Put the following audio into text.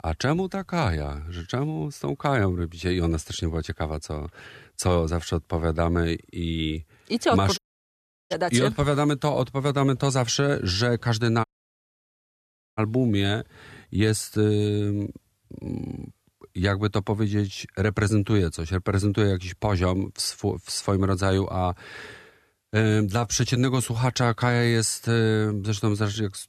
a czemu ta Kaja? Że czemu z tą Kają robicie? I ona nie była ciekawa, co, co zawsze odpowiadamy. I, I co masz? odpowiadacie? I odpowiadamy, to, odpowiadamy to zawsze, że każdy na albumie jest, jakby to powiedzieć, reprezentuje coś, reprezentuje jakiś poziom w swoim rodzaju, a. Dla przeciętnego słuchacza Kaja jest, zresztą, jak